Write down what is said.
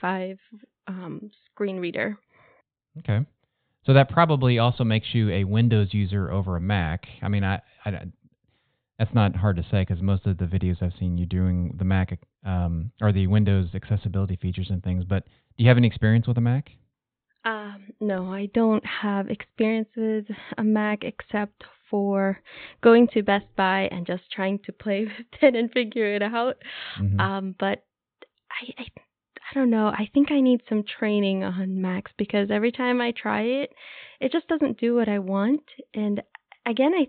um, screen reader. Okay, so that probably also makes you a Windows user over a Mac. I mean, I, I that's not hard to say because most of the videos I've seen you doing the Mac um, or the Windows accessibility features and things. But do you have any experience with a Mac? Um, no, I don't have experience with a Mac except for going to Best Buy and just trying to play with it and figure it out. Mm-hmm. Um, but I, I, I don't know. I think I need some training on Macs because every time I try it, it just doesn't do what I want. And again, I